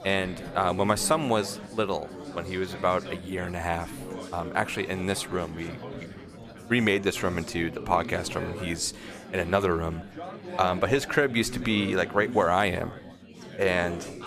And uh, when my son was little, when he was about a year and a half, um, actually in this room, we, we remade this room into the podcast room and he's in another room. Um, but his crib used to be like right where I am. And